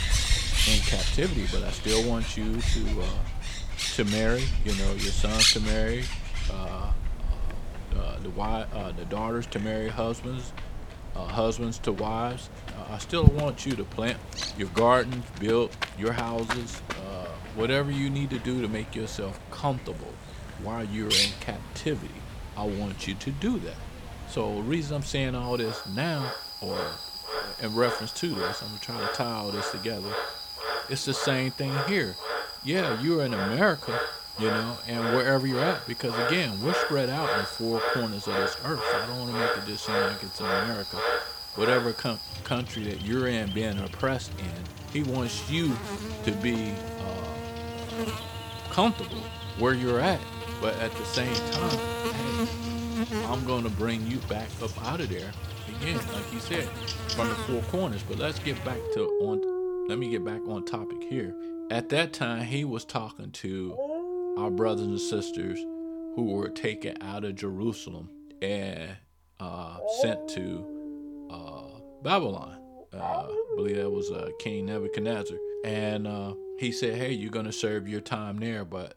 in captivity but i still want you to uh to marry you know your sons to marry uh uh, uh the why wi- uh the daughters to marry husbands uh husbands to wives uh, i still want you to plant your gardens built your houses, uh whatever you need to do to make yourself comfortable while you're in captivity. I want you to do that. So the reason I'm saying all this now or in reference to this, I'm gonna try to tie all this together. It's the same thing here. Yeah, you're in America, you know, and wherever you're at, because again, we're spread out in the four corners of this earth. So I don't wanna make it just seem like it's in America. Whatever comes country that you're in being oppressed in he wants you to be uh uh comfortable where you're at but at the same time hey i'm going to bring you back up out of there again like he said from the four corners but let's get back to on let me get back on topic here at that time he was talking to our brothers and sisters who were taken out of Jerusalem and uh sent to uh, Babylon, uh, I believe that was uh King Nebuchadnezzar. And, uh, he said, Hey, you're going to serve your time there, but